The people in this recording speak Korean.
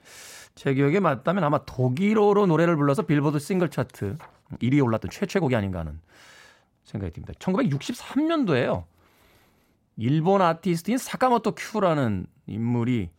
제 기억에 맞다면 아마 독일어로 노래를 불러서 빌보드 싱글 차트 1위에 올랐던 최초의 곡이 아닌가 하는 생각이 듭니다. 1963년도에요. 일본 아티스트인 사카모토 큐라는 인물이